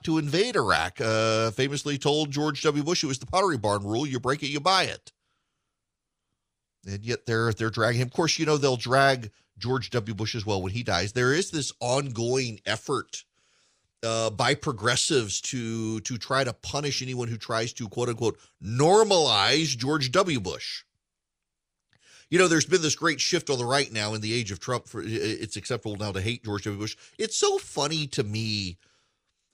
to invade Iraq. Uh, famously told George W. Bush it was the Pottery Barn rule: you break it, you buy it. And yet they're they're dragging him. Of course, you know, they'll drag George W. Bush as well when he dies. There is this ongoing effort uh, by progressives to to try to punish anyone who tries to, quote unquote, normalize George W. Bush. You know, there's been this great shift on the right now in the age of Trump. For it's acceptable now to hate George W. Bush. It's so funny to me